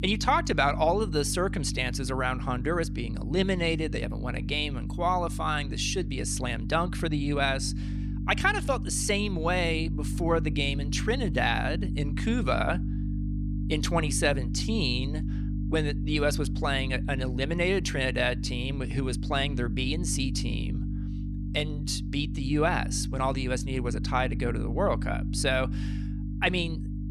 And you talked about all of the circumstances around Honduras being eliminated. They haven't won a game in qualifying. This should be a slam dunk for the U.S. I kind of felt the same way before the game in Trinidad in Cuba. In 2017, when the US was playing an eliminated Trinidad team who was playing their B and C team and beat the US when all the US needed was a tie to go to the World Cup. So, I mean,